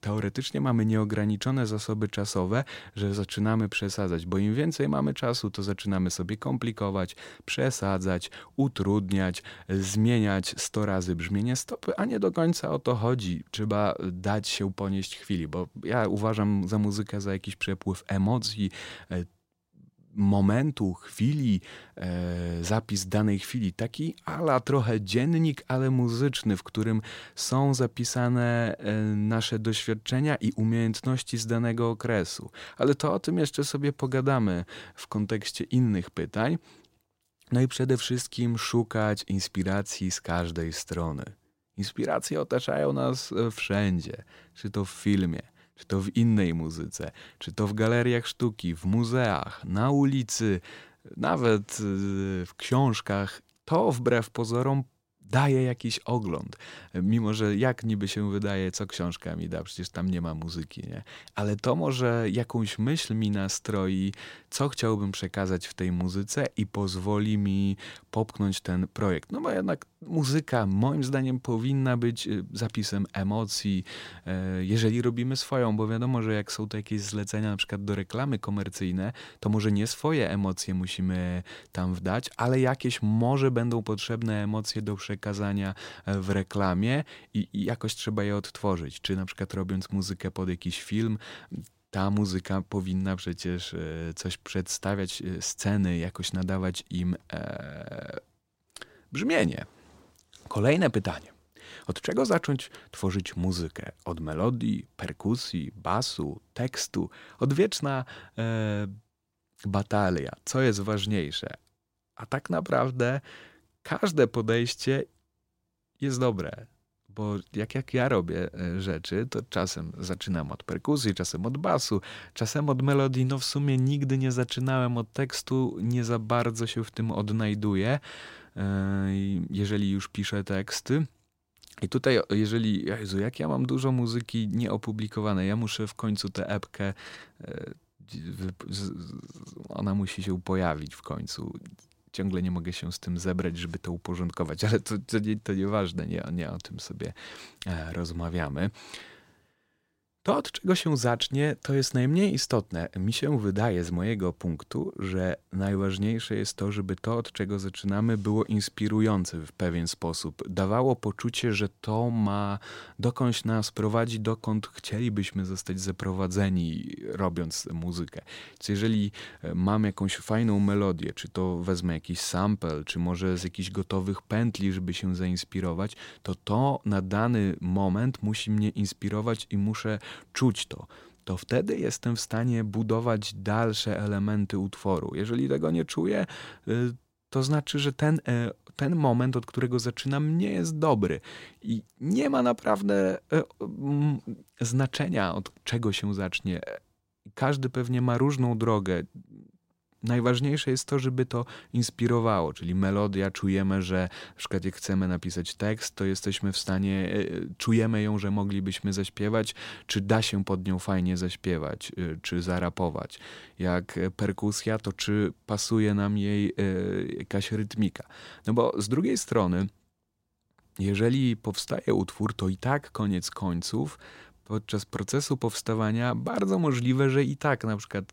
teoretycznie mamy nieograniczone zasoby czasowe, że zaczynamy przesadzać. Bo im więcej mamy czasu, to zaczynamy sobie komplikować, przesadzać, utrudniać, zmieniać 100 razy brzmienie stopy, a nie do końca o to chodzi. Trzeba dać się ponieść chwili, bo ja uważam za muzykę za jakiś przepływ emocji. Momentu, chwili, zapis danej chwili, taki ala trochę dziennik, ale muzyczny, w którym są zapisane nasze doświadczenia i umiejętności z danego okresu. Ale to o tym jeszcze sobie pogadamy w kontekście innych pytań. No i przede wszystkim szukać inspiracji z każdej strony. Inspiracje otaczają nas wszędzie, czy to w filmie. Czy to w innej muzyce, czy to w galeriach sztuki, w muzeach, na ulicy, nawet w książkach, to wbrew pozorom daje jakiś ogląd, mimo że jak niby się wydaje, co książka mi da, przecież tam nie ma muzyki, nie? Ale to może jakąś myśl mi nastroi, co chciałbym przekazać w tej muzyce i pozwoli mi popchnąć ten projekt. No bo jednak muzyka, moim zdaniem powinna być zapisem emocji, jeżeli robimy swoją, bo wiadomo, że jak są to jakieś zlecenia na przykład do reklamy komercyjnej to może nie swoje emocje musimy tam wdać, ale jakieś może będą potrzebne emocje do przek- w reklamie i, i jakoś trzeba je odtworzyć. Czy na przykład robiąc muzykę pod jakiś film, ta muzyka powinna przecież coś przedstawiać, sceny, jakoś nadawać im ee, brzmienie. Kolejne pytanie. Od czego zacząć tworzyć muzykę? Od melodii, perkusji, basu, tekstu. Odwieczna e, batalia co jest ważniejsze? A tak naprawdę. Każde podejście jest dobre, bo jak, jak ja robię rzeczy, to czasem zaczynam od perkusji, czasem od basu, czasem od melodii. No w sumie nigdy nie zaczynałem od tekstu, nie za bardzo się w tym odnajduję, jeżeli już piszę teksty. I tutaj, jeżeli. Jezu, jak ja mam dużo muzyki nieopublikowane, ja muszę w końcu tę epkę. Ona musi się pojawić w końcu. Ciągle nie mogę się z tym zebrać, żeby to uporządkować, ale co dzień to, to nieważne, nie, nie, nie o tym sobie e, rozmawiamy. To, od czego się zacznie, to jest najmniej istotne. Mi się wydaje z mojego punktu, że najważniejsze jest to, żeby to, od czego zaczynamy, było inspirujące w pewien sposób. Dawało poczucie, że to ma dokądś nas prowadzi dokąd chcielibyśmy zostać zaprowadzeni, robiąc muzykę. Czy jeżeli mam jakąś fajną melodię, czy to wezmę jakiś sample, czy może z jakichś gotowych pętli, żeby się zainspirować, to to na dany moment musi mnie inspirować i muszę czuć to, to wtedy jestem w stanie budować dalsze elementy utworu. Jeżeli tego nie czuję, to znaczy, że ten, ten moment, od którego zaczynam, nie jest dobry i nie ma naprawdę znaczenia, od czego się zacznie. Każdy pewnie ma różną drogę. Najważniejsze jest to, żeby to inspirowało, czyli melodia. Czujemy, że np. jak chcemy napisać tekst, to jesteśmy w stanie, czujemy ją, że moglibyśmy zaśpiewać, czy da się pod nią fajnie zaśpiewać, czy zarapować. Jak perkusja, to czy pasuje nam jej jakaś rytmika. No bo z drugiej strony, jeżeli powstaje utwór, to i tak koniec końców. Podczas procesu powstawania bardzo możliwe, że i tak, na przykład